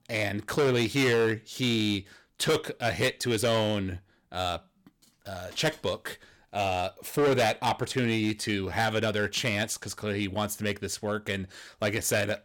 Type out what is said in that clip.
and clearly here he took a hit to his own uh uh, checkbook uh, for that opportunity to have another chance because he wants to make this work. And like I said,